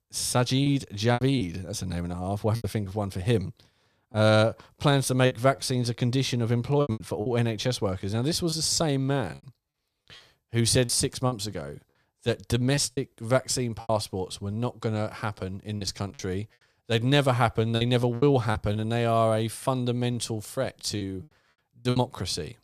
Sajid Javid, that's a name and a half, we'll have to think of one for him, uh, plans to make vaccines a condition of employment for all NHS workers. Now, this was the same man who said six months ago. That domestic vaccine passports were not going to happen in this country. They'd never happen. They never will happen, and they are a fundamental threat to democracy.